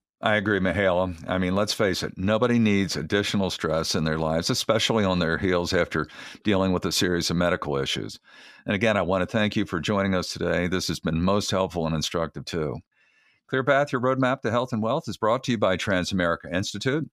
I agree, Mahela. I mean, let's face it; nobody needs additional stress in their lives, especially on their heels after dealing with a series of medical issues. And again, I want to thank you for joining us today. This has been most helpful and instructive too. ClearPath, your roadmap to health and wealth, is brought to you by Transamerica Institute,